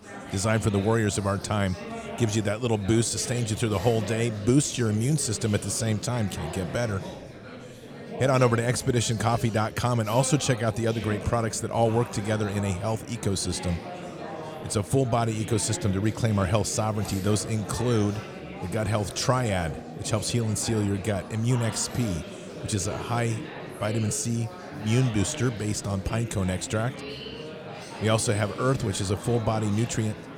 designed for the Warriors of our time. Gives you that little boost, sustains you through the whole day, boosts your immune system at the same time. Can't get better. Head on over to ExpeditionCoffee.com and also check out the other great products that all work together in a health ecosystem. It's a full body ecosystem to reclaim our health sovereignty. Those include. The gut health triad, which helps heal and seal your gut, Immune XP, which is a high vitamin C immune booster based on pine cone extract. We also have Earth, which is a full body nutrient